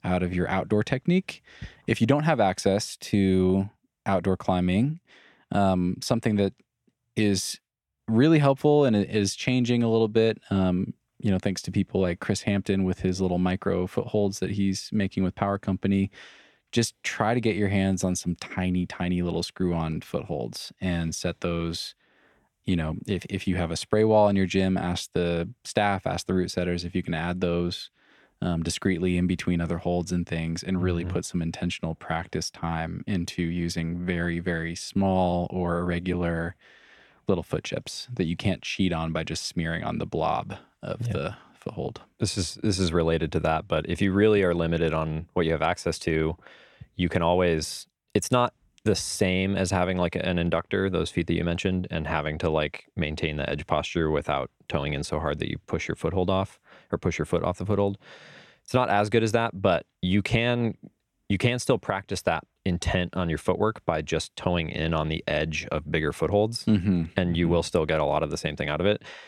out of your outdoor technique. If you don't have access to outdoor climbing, um, something that is really helpful and is changing a little bit, um, you know, thanks to people like Chris Hampton with his little micro footholds that he's making with Power Company, just try to get your hands on some tiny, tiny little screw-on footholds and set those, you know, if, if you have a spray wall in your gym, ask the staff, ask the root setters if you can add those um, discreetly in between other holds and things and really mm-hmm. put some intentional practice time into using very very small or irregular little foot chips that you can't cheat on by just smearing on the blob of yeah. the of the hold this is this is related to that but if you really are limited on what you have access to you can always it's not the same as having like an inductor those feet that you mentioned and having to like maintain the edge posture without towing in so hard that you push your foothold off or push your foot off the foothold it's not as good as that but you can you can still practice that intent on your footwork by just towing in on the edge of bigger footholds mm-hmm. and you will still get a lot of the same thing out of it